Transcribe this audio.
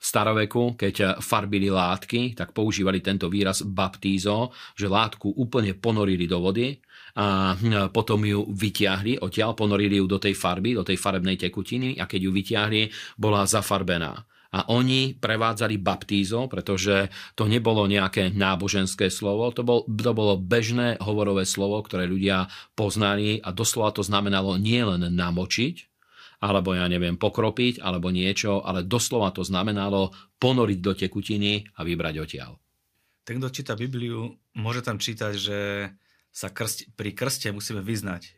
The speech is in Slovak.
v staroveku, keď farbili látky, tak používali tento výraz baptízo, že látku úplne ponorili do vody a potom ju vyťahli, odtiaľ ponorili ju do tej farby, do tej farebnej tekutiny a keď ju vyťahli, bola zafarbená. A oni prevádzali baptízo, pretože to nebolo nejaké náboženské slovo, to, bol, to bolo bežné hovorové slovo, ktoré ľudia poznali a doslova to znamenalo nielen namočiť, alebo ja neviem, pokropiť, alebo niečo, ale doslova to znamenalo ponoriť do tekutiny a vybrať odtiaľ. Ten, kto číta Bibliu, môže tam čítať, že sa krst... pri krste musíme vyznať